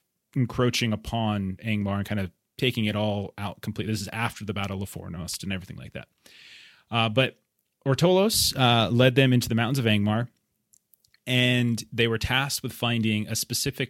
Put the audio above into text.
encroaching upon Angmar and kind of taking it all out completely. This is after the Battle of Fornost and everything like that. Uh, but Ortolos uh, led them into the mountains of Angmar. And they were tasked with finding a